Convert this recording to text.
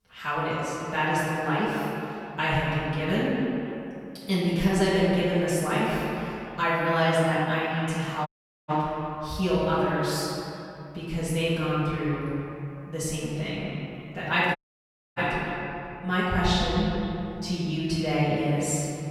how it is that is the life i have been given and because i've been given this life i realize that i need to help heal others because they've gone through the same thing that I've gone through. My question to you today is